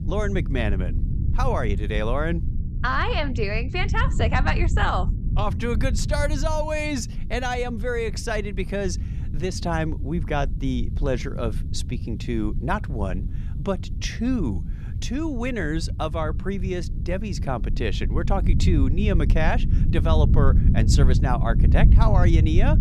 Lauren McManaman. How are you today, Lauren? I am doing fantastic. How about yourself? Off to a good start as always, and I am very excited because this time we've got the pleasure of speaking to not one but two two winners of our previous Devi's competition. We're talking to Nia McCash, developer and ServiceNow architect. How are you, Nia?